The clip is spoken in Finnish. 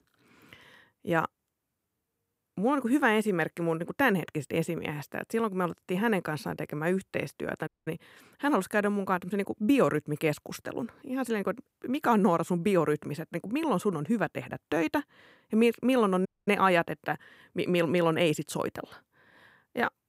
ja Mulla on niin kuin hyvä esimerkki mun niin kuin tämänhetkisestä esimiehestä. Että silloin, kun me aloitettiin hänen kanssaan tekemään yhteistyötä, niin hän halusi käydä mun kanssa niin biorytmikeskustelun. Ihan silleen, kuin että mikä on nuora sun biorytmissä? Että niin kuin milloin sun on hyvä tehdä töitä? Ja milloin on ne ajat, että milloin ei sit soitella? Ja